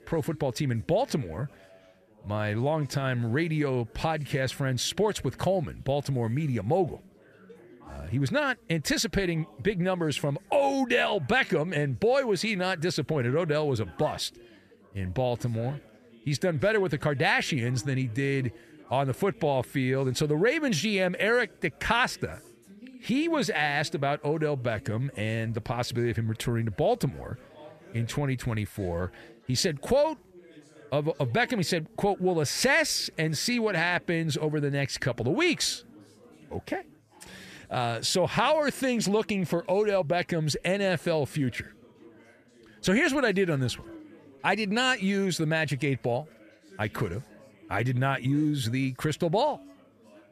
pro football team in baltimore my longtime radio podcast friend sports with coleman baltimore media mogul uh, he was not anticipating big numbers from odell beckham and boy was he not disappointed odell was a bust in baltimore he's done better with the kardashians than he did on the football field and so the ravens gm eric decosta he was asked about odell beckham and the possibility of him returning to baltimore in 2024 he said quote of, of beckham he said quote we'll assess and see what happens over the next couple of weeks okay uh, so, how are things looking for Odell Beckham's NFL future? So, here's what I did on this one. I did not use the Magic 8 Ball. I could have. I did not use the Crystal Ball.